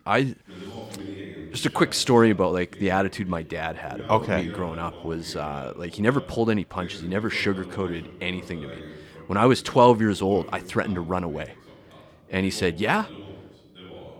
I just a quick story about like the attitude my dad had about okay. me growing up was uh like he never pulled any punches. He never sugarcoated anything to me. When I was twelve years old, I threatened to run away. And he said, Yeah.